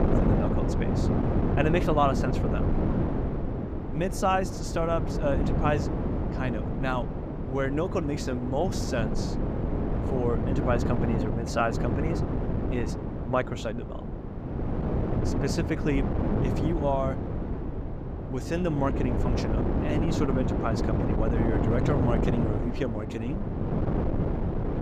within the no-code space, and it makes a lot of sense for them. Mid-sized to startups, uh, enterprise kind of now, where no code makes the most sense for enterprise companies or mid-sized companies is microsite development. Specifically, if you are within the marketing function of any sort of enterprise company, whether you're a director of marketing or a VP of marketing,